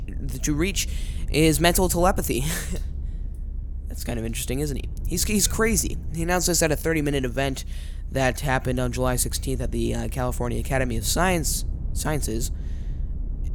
to reach, mental telepathy. That's kind of interesting, isn't he? He's, hes crazy. He announced this at a 30-minute event that happened on July 16th at the uh, California Academy of Science sciences.